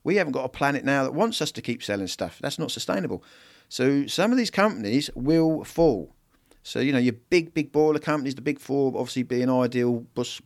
we haven't got a planet now that wants us to keep selling stuff. That's not sustainable. So some of these companies will fall. So, you know, your big, big boiler companies, the big four obviously being Ideal, Bosch,